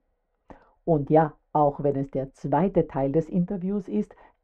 Und ja, auch wenn es der zweite Teil des Interviews ist,